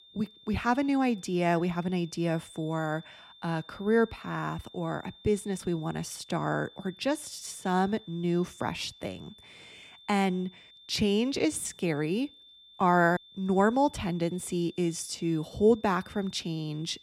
we we have a new idea, we have an idea for a career path or a business we want to start or just some new fresh thing. And change is scary. Our normal tendency is to hold back from change,